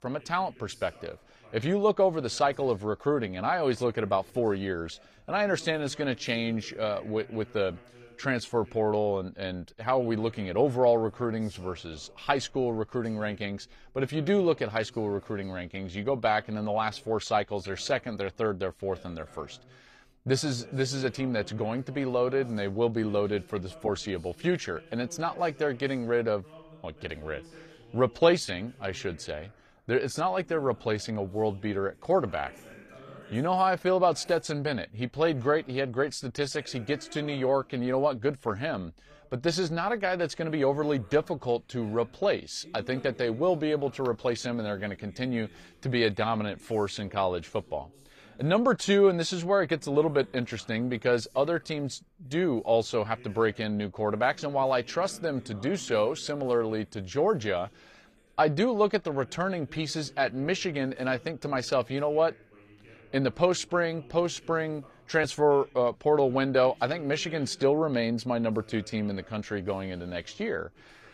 a talent perspective. If you look over the cycle of recruiting, and I always look at about four years, and I understand it's going to change uh, with, with the transfer portal and, and how are we looking at overall recruitings versus high school recruiting rankings. But if you do look at high school recruiting rankings, you go back, and in the last four cycles, they're second, they're third, they're fourth, and they're first. This is, this is a team that's going to be loaded, and they will be loaded for the foreseeable future. And it's not like they're getting rid of, well, getting rid, replacing, I should say. It's not like they're replacing a world beater at quarterback. You know how I feel about Stetson Bennett. He played great, he had great statistics. He gets to New York, and you know what? Good for him. But this is not a guy that's going to be overly difficult to replace. I think that they will be able to replace him, and they're going to continue to be a dominant force in college football. Number two, and this is where it gets a little bit interesting because other teams do also have to break in new quarterbacks. And while I trust them to do so, similarly to Georgia, I do look at the returning pieces at Michigan and I think to myself, you know what? In the post spring, post spring transfer uh, portal window, I think Michigan still remains my number two team in the country going into next year.